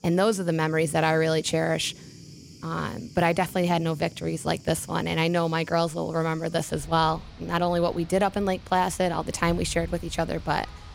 and those are the memories that i really cherish um, but i definitely had no victories like this one and i know my girls will remember this as well not only what we did up in lake placid all the time we shared with each other but